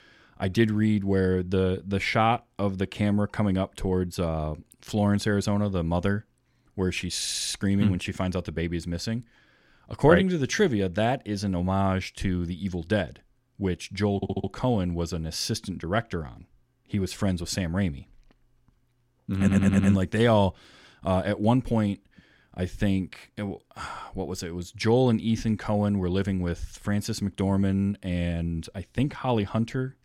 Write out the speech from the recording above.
I did read where the the shot of the camera coming up towards uh, Florence, Arizona, the mother, where she's screaming mm-hmm. when she finds out the baby is missing. According right. to the trivia, that is an homage to The Evil Dead, which Joel Cohen was an assistant director on. He was friends with Sam Raimi. Mm-hmm. And like they all uh at one point, I think it, what was it? It was Joel and Ethan Cohen were living with Francis McDormand and I think Holly Hunter